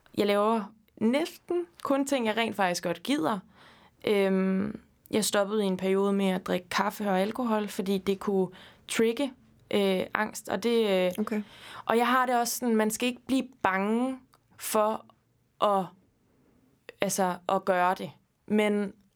jeg laver næsten kun ting, jeg rent faktisk godt gider. Øh, jeg stoppede i en periode med at drikke kaffe og alkohol, fordi det kunne trigge øh, angst. Og det øh, okay. og jeg har det også sådan, man skal ikke blive bange for og altså at gøre det men,